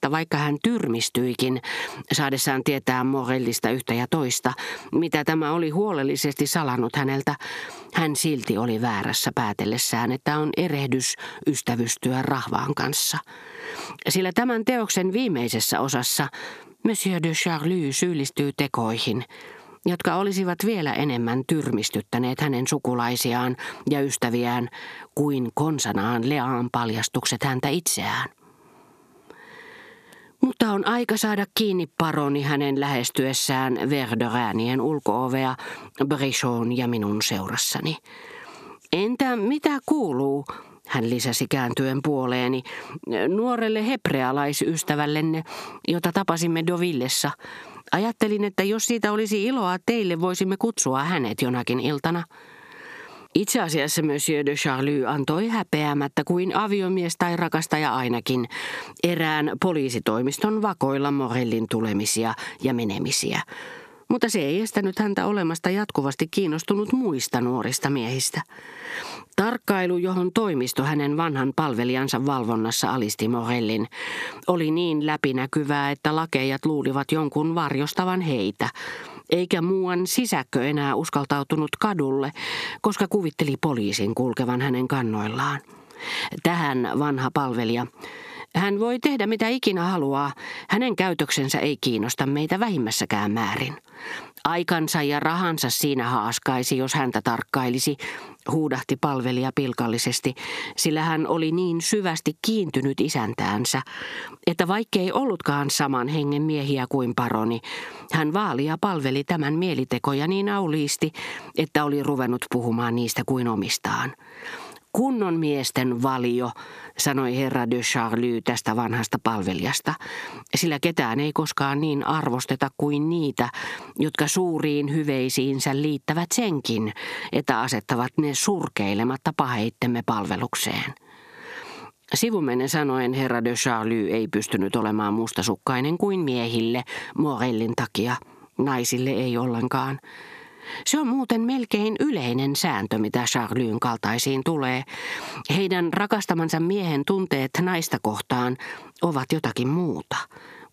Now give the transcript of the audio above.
vaikka hän tyrmistyikin, saadessaan tietää morellista yhtä ja toista, mitä tämä oli huolellisesti salanut häneltä, hän silti oli väärässä päätellessään, että on erehdys ystävystyä rahvaan kanssa sillä tämän teoksen viimeisessä osassa Monsieur de Charlie syyllistyy tekoihin, jotka olisivat vielä enemmän tyrmistyttäneet hänen sukulaisiaan ja ystäviään kuin konsanaan Leaan paljastukset häntä itseään. Mutta on aika saada kiinni paroni hänen lähestyessään Verderäänien ulkoovea Brisson ja minun seurassani. Entä mitä kuuluu, hän lisäsi kääntyen puoleeni nuorelle heprealaisystävällenne, jota tapasimme Dovillessa. Ajattelin, että jos siitä olisi iloa teille, voisimme kutsua hänet jonakin iltana. Itse asiassa Monsieur de Charlie antoi häpeämättä kuin aviomies tai rakastaja ainakin erään poliisitoimiston vakoilla Morellin tulemisia ja menemisiä. Mutta se ei estänyt häntä olemasta jatkuvasti kiinnostunut muista nuorista miehistä. Tarkkailu, johon toimisto hänen vanhan palvelijansa valvonnassa alisti Morellin, oli niin läpinäkyvää, että lakejat luulivat jonkun varjostavan heitä, eikä muuan sisäkö enää uskaltautunut kadulle, koska kuvitteli poliisin kulkevan hänen kannoillaan. Tähän vanha palvelija. Hän voi tehdä mitä ikinä haluaa, hänen käytöksensä ei kiinnosta meitä vähimmässäkään määrin. Aikansa ja rahansa siinä haaskaisi, jos häntä tarkkailisi, huudahti palvelija pilkallisesti, sillä hän oli niin syvästi kiintynyt isäntäänsä, että ei ollutkaan saman hengen miehiä kuin paroni, hän vaalia palveli tämän mielitekoja niin auliisti, että oli ruvennut puhumaan niistä kuin omistaan. Kunnon miesten valio, sanoi herra de Charlie tästä vanhasta palvelijasta sillä ketään ei koskaan niin arvosteta kuin niitä, jotka suuriin hyveisiinsä liittävät senkin, että asettavat ne surkeilematta paheittemme palvelukseen. Sivumenne sanoen, herra de Charly ei pystynyt olemaan mustasukkainen kuin miehille Morellin takia, naisille ei ollenkaan. Se on muuten melkein yleinen sääntö, mitä Charlyyn kaltaisiin tulee. Heidän rakastamansa miehen tunteet naista kohtaan ovat jotakin muuta